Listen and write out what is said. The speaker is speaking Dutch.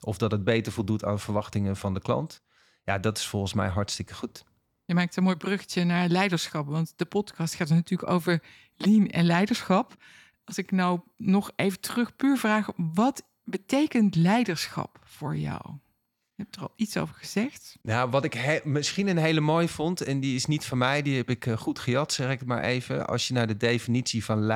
of dat het beter voldoet aan verwachtingen van de klant? Ja, dat is volgens mij hartstikke goed. Je maakt een mooi bruggetje naar leiderschap, want de podcast gaat natuurlijk over lean en leiderschap. Als ik nou nog even terug, puur vraag: wat betekent leiderschap voor jou? Je hebt er al iets over gezegd. Ja, nou, wat ik he- misschien een hele mooi vond, en die is niet van mij, die heb ik goed gejat. Zeg ik maar even. Als je naar de definitie van